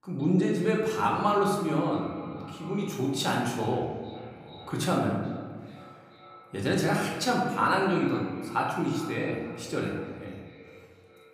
그 문제집에 반말로 쓰면 기분이 좋지 않죠? 어, 그렇지 않나요? 예전에 제가 한참 반항적이던 사춘기 시대 시절에 예.